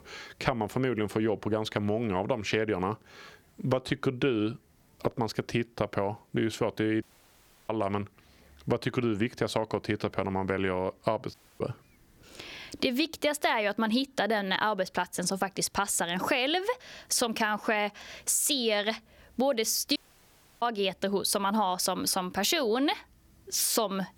kan man förmodligen få jobb på ganska många av de kedjorna. Vad tycker du? Att man ska titta på, det är ju svårt, det är individuellt alla, men vad tycker du är viktiga saker att titta på när man väljer arbetsgivare? Det viktigaste är ju att man hittar den arbetsplatsen som faktiskt passar en själv. Som kanske ser både styrkor svagheter som man har som, som person som